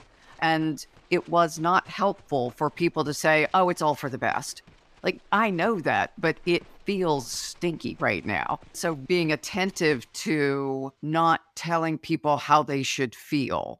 And it was not helpful for people to say, oh, it's all for the best. Like I know that, but it Feels stinky right now. So, being attentive to not telling people how they should feel